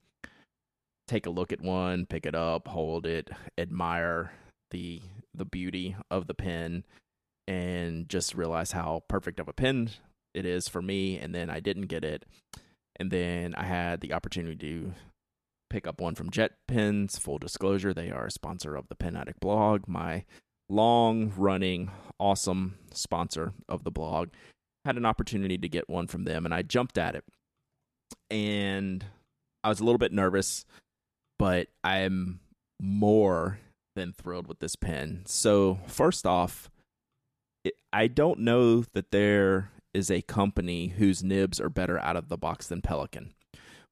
take a look at one pick it up hold it admire the beauty of the pen and just realize how perfect of a pen it is for me and then i didn't get it and then i had the opportunity to pick up one from jet Pens. full disclosure they are a sponsor of the pen attic blog my long running awesome sponsor of the blog had an opportunity to get one from them and i jumped at it and i was a little bit nervous but i'm more been thrilled with this pen so first off it, i don't know that there is a company whose nibs are better out of the box than pelican